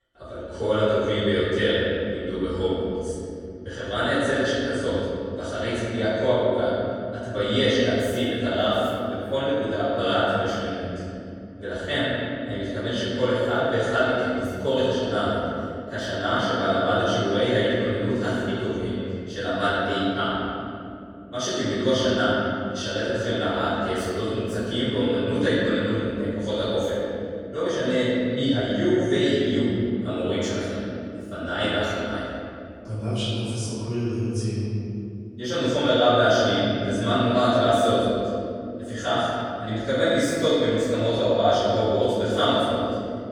אבל כל הטובים ביותר לימדו בהוגוורטס. בחברה נאצלת שכזאת, ואחרי ציפייה כה ארוכה, התבייש להציב את הרף בכל נקודה פרט לשלמות. ולכן, אני מתכוון שכל אחד ואחד מכם יזכור את השנה הזאת, כשנה שבה למד את שיעורי ההתגוננות הכי טובים שלמד אי פעם. מה שתלמדו השנה, ישרת אתכם לעד כיסודות מוצקים באמנות ההתגוננות מפני כוחות האופל. לא משנה מי היו ויהיו המורים שלכם, לפניי ואחריי. פניו של פרופסור קוויר הרצינו. יש לנו חומר רב להשלים, וזמן מועט לעשות זאת. לפיכך, אני מתכוון לסטות ממוסכמות ההוראה של הוגוורטס בכמה צורות,